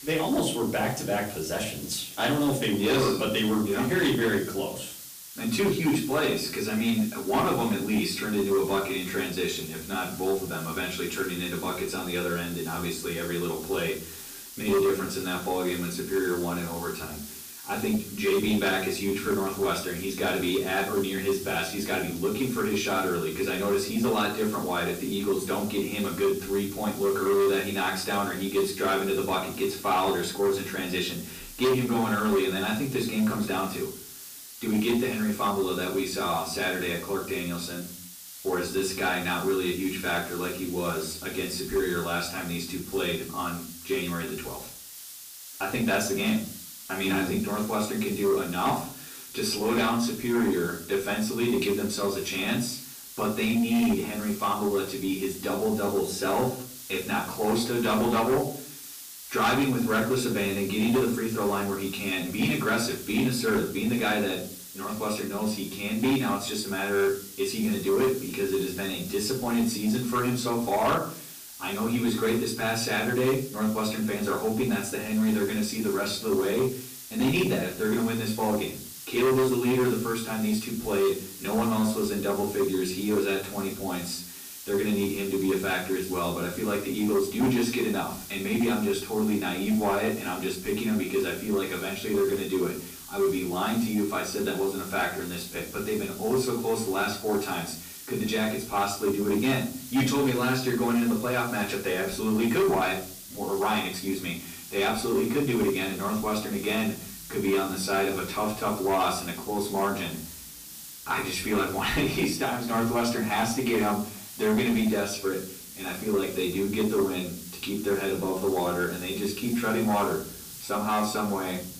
they almost were back to back possessions. I don't know if they were, yes. but they were yeah. very, very close. And two huge plays, because I mean, one of them at least turned into a bucket in transition, if not both of them eventually turning into buckets on the other end. And obviously, every little play made a difference in that ball game when superior won in overtime i think jay being back is huge for northwestern he's got to be at or near his best he's got to be looking for his shot early because i notice he's a lot different wide if the eagles don't get him a good three point look early that he knocks down or he gets driving to the bucket gets fouled or scores in transition get him going early and then i think this game comes down to do we get the henry fombolo that we saw saturday at clark danielson or is this guy not really a huge factor like he was against superior last time these two played on January the 12th. I think that's the game. I mean, mm. I think Northwestern can do enough to slow down Superior defensively to give themselves a chance, but they need Henry Fombola to be his double double self, if not close to double double. Driving with reckless abandon, getting to the free throw line where he can, and being aggressive, being assertive, being the guy that Northwestern knows he can be. Now it's just a matter, is he going to do it? Because it has been a disappointed season for him so far. I know he was great this past Saturday. Northwestern fans are hoping that's the Henry they're going to see the rest of the way, and they need that if they're going to win this ball game. Caleb was the leader the first time these two played. No one else was in double figures. He was at 20 points. They're going to need him to be a factor as well, but I feel like the Eagles do just get enough. And maybe I'm just totally naive, Wyatt, and I'm just picking them because I feel like eventually they're going to do it. I would be lying to you if I said that wasn't a factor in this pick, but they've been oh so close the last four times. Could the Jackets possibly do it again? You told me last year going into the playoff matchup, they absolutely could, Wyatt, or Ryan, excuse me, they absolutely could do it again. And Northwestern, again, could be on the side of a tough, tough loss and a close margin. I just feel like one of these times Northwestern has to get them. They're going to be desperate. And I feel like they do get the win to keep their head above the water. And they just keep treading water somehow, someway.